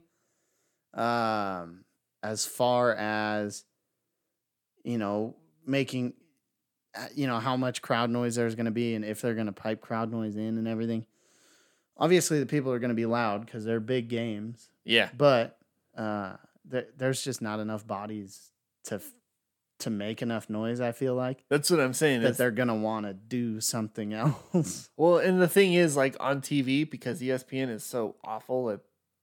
um as far as you know making you know how much crowd noise there's gonna be and if they're gonna pipe crowd noise in and everything obviously the people are gonna be loud because they're big games yeah but uh th- there's just not enough bodies to f- To Make enough noise, I feel like that's what I'm saying. That they're gonna want to do something else. Well, and the thing is, like on TV, because ESPN is so awful at